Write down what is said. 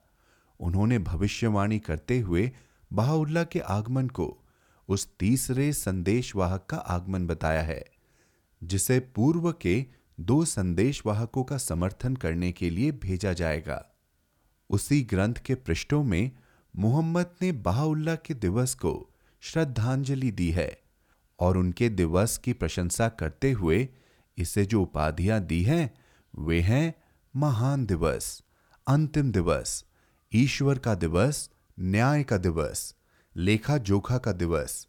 उन्होंने भविष्यवाणी करते हुए बाहुल्ला के आगमन को उस तीसरे संदेशवाहक का आगमन बताया है जिसे पूर्व के दो संदेशवाहकों का समर्थन करने के लिए भेजा जाएगा उसी ग्रंथ के पृष्ठों में मोहम्मद ने बाहुल्लाह के दिवस को श्रद्धांजलि दी है और उनके दिवस की प्रशंसा करते हुए इसे जो उपाधियां दी हैं वे हैं महान दिवस अंतिम दिवस ईश्वर का दिवस न्याय का दिवस लेखा जोखा का दिवस